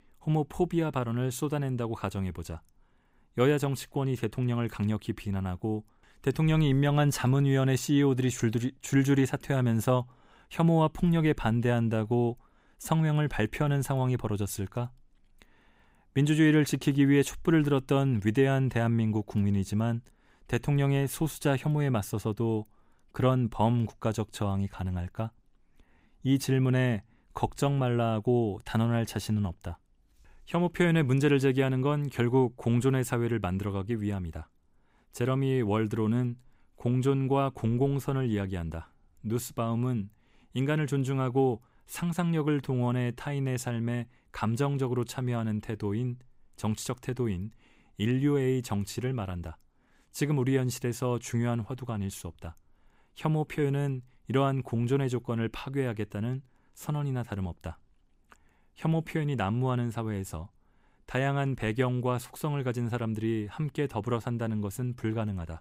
호모포비아 발언을 쏟아낸다고 가정해보자 여야 정치권이 대통령을 강력히 비난하고 대통령이 임명한 자문위원회 CEO들이 줄줄이 사퇴하면서 혐오와 폭력에 반대한다고 성명을 발표하는 상황이 벌어졌을까? 민주주의를 지키기 위해 촛불을 들었던 위대한 대한민국 국민이지만 대통령의 소수자 혐오에 맞서서도 그런 범 국가적 저항이 가능할까? 이 질문에 걱정 말라하고 단언할 자신은 없다. 혐오 표현의 문제를 제기하는 건 결국 공존의 사회를 만들어가기 위함이다. 제러미 월드로는 공존과 공공선을 이야기한다. 누스바움은 인간을 존중하고 상상력을 동원해 타인의 삶에 감정적으로 참여하는 태도인 정치적 태도인 인류의 정치를 말한다. 지금 우리 현실에서 중요한 화두가 아닐 수 없다. 혐오 표현은 이러한 공존의 조건을 파괴하겠다는 선언이나 다름없다. 혐오 표현이 난무하는 사회에서 다양한 배경과 속성을 가진 사람들이 함께 더불어 산다는 것은 불가능하다.